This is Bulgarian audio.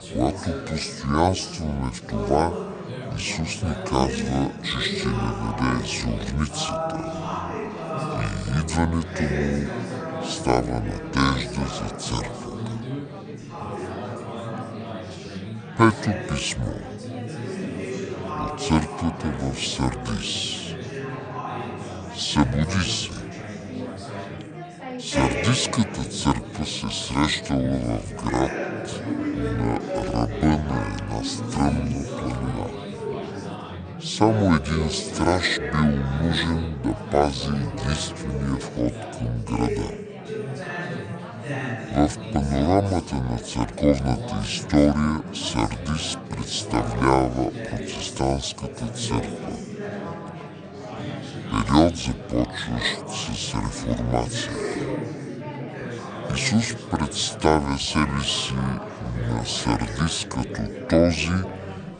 Когато постоянстваме в това, Исус ни казва, че ще ни даде зорницата и идването му става надежда за църквата. Пето писмо До църквата в Сърдис Събуди се! Сардийската църква се срещала в град на ръба на една стръмна планина. Само един страж бил нужен да пази единствения вход към града. В панорамата на църковната история Сардис представлява протестантската църква. Период започващ с реформацията. Исус представя себе си на Сардис като този,